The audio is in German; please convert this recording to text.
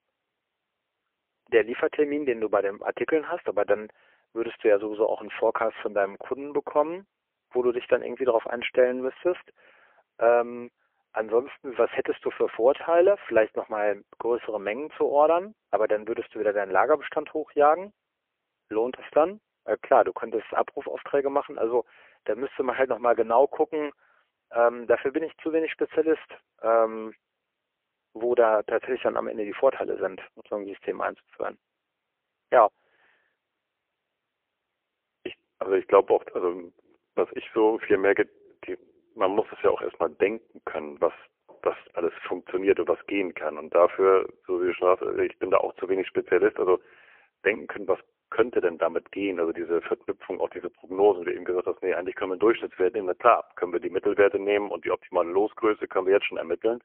der Liefertermin, den du bei den Artikeln hast, aber dann, würdest du ja sowieso auch einen Forecast von deinem Kunden bekommen, wo du dich dann irgendwie darauf einstellen müsstest. Ähm, ansonsten, was hättest du für Vorteile, vielleicht noch mal größere Mengen zu ordern, aber dann würdest du wieder deinen Lagerbestand hochjagen. Lohnt das dann? Äh, klar, du könntest Abrufaufträge machen. Also da müsste man halt noch mal genau gucken. Ähm, dafür bin ich zu wenig Spezialist, ähm, wo da tatsächlich dann am Ende die Vorteile sind, mit so ein System einzuführen. Ja. Also ich glaube auch, also was ich so viel mehr die man muss es ja auch erstmal denken können, was das alles funktioniert und was gehen kann. Und dafür, so wie die Straße, ich bin da auch zu wenig Spezialist, also denken können, was könnte denn damit gehen? Also diese Verknüpfung, auch diese Prognosen, wie du eben gesagt hast, nee, eigentlich können wir Durchschnittswerte nehmen. klar, können wir die Mittelwerte nehmen und die optimale Losgröße können wir jetzt schon ermitteln.